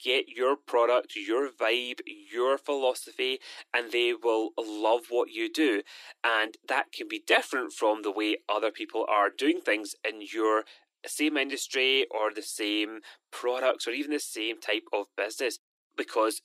your product, your vibe, your philosophy, and they will love what you do. And that can be different from the way other people are doing things in your same industry or the same products or even the same type of business because